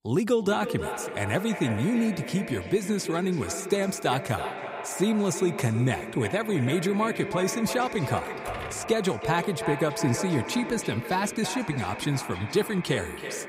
legal documents, and everything you need to keep your business running with Stamps.com seamlessly connect with every major marketplace and shopping cart. Schedule package pickups and see your cheapest and fastest shipping options from different carriers.